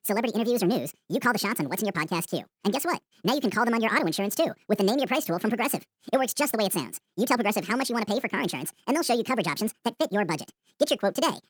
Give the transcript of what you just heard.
celebrity interviews or news, you call the shots on what's in your podcast queue. And guess what? Now, you can call them on your auto insurance too with the name your price tool from Progressive. It works just the way it sounds. You tell Progressive how much you want to pay for car insurance, and they'll show you coverage options that fit your budget. Get your quote today